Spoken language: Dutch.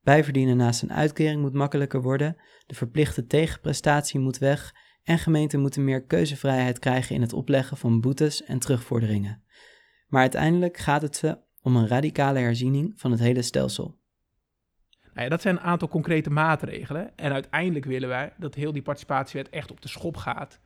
Bijverdienen naast een uitkering moet makkelijker worden, de verplichte tegenprestatie moet weg en gemeenten moeten meer keuzevrijheid krijgen in het opleggen van boetes en terugvorderingen. Maar uiteindelijk gaat het ze om een radicale herziening van het hele stelsel. Nou ja, dat zijn een aantal concrete maatregelen en uiteindelijk willen wij dat heel die participatiewet echt op de schop gaat